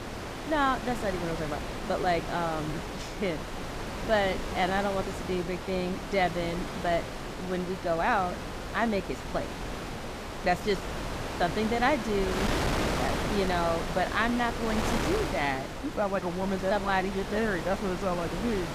No, that's not even what I'm talking about. But like. um But and I don't want this to be a big thing, Devin. But when we go out, I make his plate. That's just something that I do, uh, you know. But I'm not going to do that. It's not like a woman's somebody to get married. Does. That's what it sounds like to me.